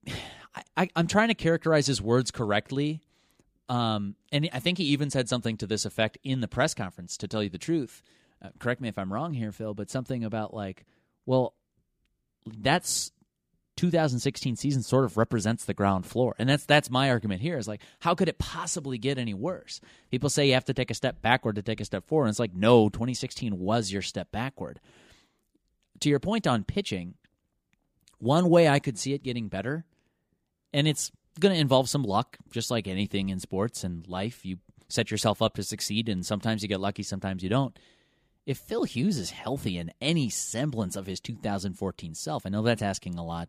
I, I, I'm trying to characterize his words correctly. Um, and I think he even said something to this effect in the press conference, to tell you the truth. Uh, correct me if I'm wrong here, Phil, but something about, like, well, that's. 2016 season sort of represents the ground floor and that's that's my argument here is' like how could it possibly get any worse people say you have to take a step backward to take a step forward and it's like no 2016 was your step backward to your point on pitching one way I could see it getting better and it's going to involve some luck just like anything in sports and life you set yourself up to succeed and sometimes you get lucky sometimes you don't if Phil Hughes is healthy in any semblance of his 2014 self i know that's asking a